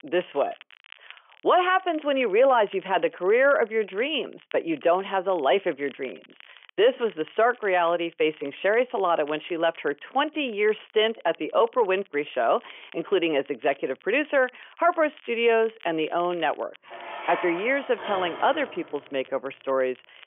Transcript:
this way: What happens when you realize you've had the career of your dreams, but you don't have the life of your dreams? This was the stark reality facing Sherry Salata when she left her 20-year stint at the Oprah Winfrey show, including as executive producer, Harper Studios, and the Own Network. After years of telling other people's makeover stories,